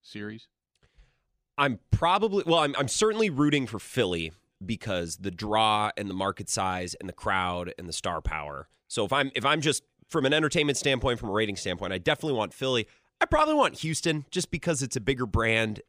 series? I'm probably well, I'm I'm certainly rooting for Philly because the draw and the market size and the crowd and the star power. So if I'm if I'm just from an entertainment standpoint from a rating standpoint, I definitely want Philly i probably want houston just because it's a bigger brand